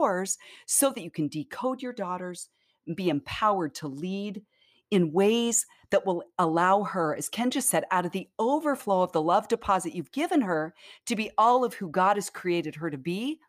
so that you can decode your daughters and be empowered to lead in ways that will allow her as ken just said out of the overflow of the love deposit you've given her to be all of who god has created her to be